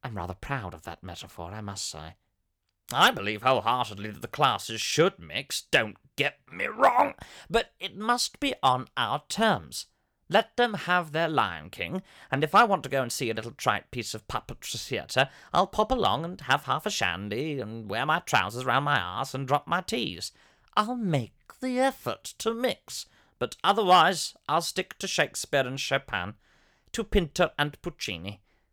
I'm rather proud of that metaphor, I must say. I believe wholeheartedly that the classes should mix, don't get me wrong, but it must be on our terms. Let them have their Lion King, and if I want to go and see a little trite piece of puppetry theatre, I'll pop along and have half a shandy and wear my trousers round my arse and drop my teas. I'll make the effort to mix, but otherwise I'll stick to Shakespeare and Chopin, to Pinter and Puccini,